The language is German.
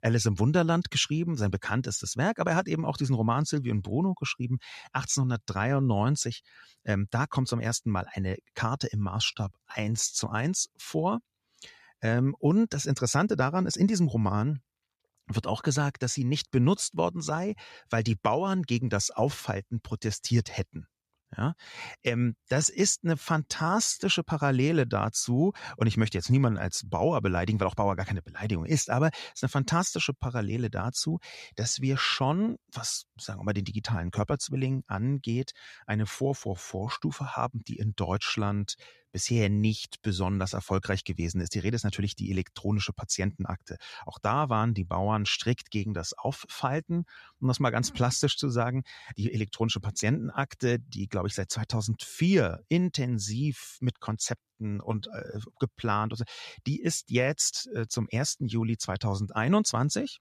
Alice im Wunderland geschrieben, sein bekanntestes Werk, aber er hat eben auch diesen Roman Silvio und Bruno geschrieben, 1893, ähm, da kommt zum ersten Mal eine Karte im Maßstab eins zu eins vor. Ähm, und das Interessante daran ist, in diesem Roman wird auch gesagt, dass sie nicht benutzt worden sei, weil die Bauern gegen das Auffalten protestiert hätten. Ja, ähm, das ist eine fantastische Parallele dazu, und ich möchte jetzt niemanden als Bauer beleidigen, weil auch Bauer gar keine Beleidigung ist, aber es ist eine fantastische Parallele dazu, dass wir schon, was sagen wir mal, den digitalen Körperzwilling angeht, eine Vor- -Vor -Vor Vor-Vorstufe haben, die in Deutschland. Bisher nicht besonders erfolgreich gewesen ist. Die Rede ist natürlich die elektronische Patientenakte. Auch da waren die Bauern strikt gegen das Auffalten, um das mal ganz plastisch zu sagen. Die elektronische Patientenakte, die glaube ich seit 2004 intensiv mit Konzepten und äh, geplant, die ist jetzt äh, zum 1. Juli 2021.